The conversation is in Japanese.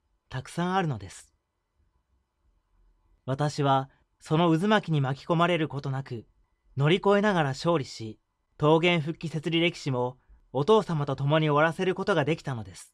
たくさんあるのです。私はその渦巻きに巻き込まれることなく乗り越えながら勝利し、原復帰設理歴史もお父様と共に終わらせることができたのです